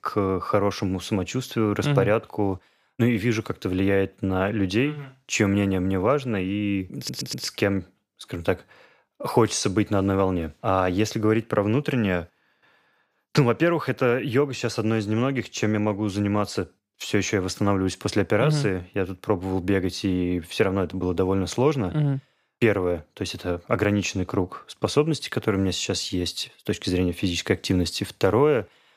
к хорошему самочувствию, распорядку. Mm-hmm. Ну и вижу, как это влияет на людей, mm-hmm. чье мнение мне важно и с кем, скажем так, хочется быть на одной волне. А если говорить про внутреннее, то, во-первых, это йога сейчас одно из немногих, чем я могу заниматься. Все еще я восстанавливаюсь после операции. Mm-hmm. Я тут пробовал бегать, и все равно это было довольно сложно. Mm-hmm. Первое, то есть это ограниченный круг способностей, которые у меня сейчас есть с точки зрения физической активности. Второе,